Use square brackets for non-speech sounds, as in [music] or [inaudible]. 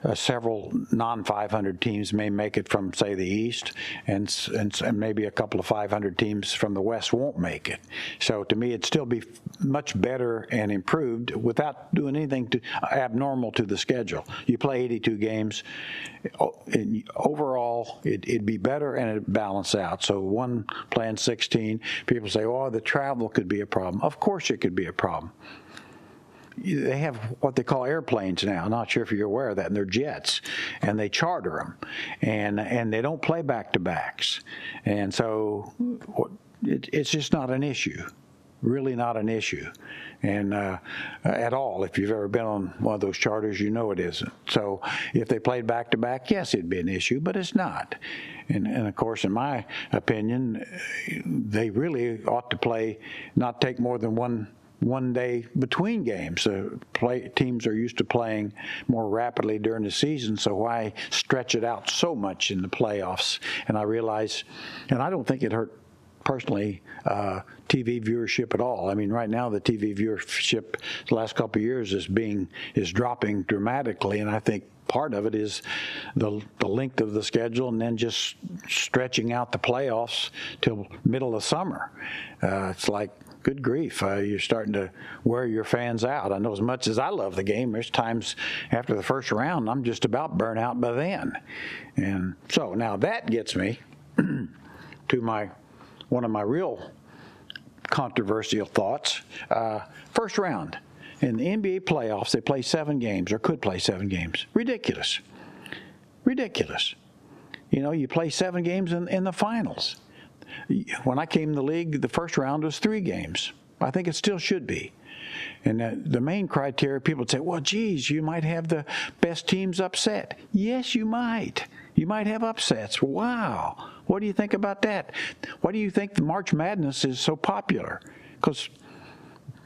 uh, several non-500 teams may make it from, say, the East, and, and and maybe a couple of 500 teams from the West won't make it. So to me, it'd still be much better and improved without doing anything abnormal to the schedule. You play 82 games. Oh, and overall, it, it'd be better and it'd balance out. So one plan sixteen. People say, "Oh, the travel could be a problem." Of course, it could be a problem. They have what they call airplanes now. I'm not sure if you're aware of that. And they're jets, and they charter them, and and they don't play back-to-backs, and so it, it's just not an issue, really not an issue, and. uh at all, if you've ever been on one of those charters, you know it isn't. So, if they played back to back, yes, it'd be an issue, but it's not. And, and of course, in my opinion, they really ought to play, not take more than one one day between games. Uh, play teams are used to playing more rapidly during the season, so why stretch it out so much in the playoffs? And I realize, and I don't think it hurt personally. Uh, TV viewership at all. I mean, right now the TV viewership, the last couple of years is being is dropping dramatically, and I think part of it is the the length of the schedule and then just stretching out the playoffs till middle of summer. Uh, it's like good grief. Uh, you're starting to wear your fans out. I know as much as I love the game, there's times after the first round I'm just about burnt out by then. And so now that gets me [clears throat] to my one of my real Controversial thoughts. Uh, first round. In the NBA playoffs, they play seven games or could play seven games. Ridiculous. Ridiculous. You know, you play seven games in, in the finals. When I came to the league, the first round was three games. I think it still should be. And the main criteria people would say, well, geez, you might have the best teams upset. Yes, you might. You might have upsets. Wow. What do you think about that? Why do you think the March Madness is so popular? Because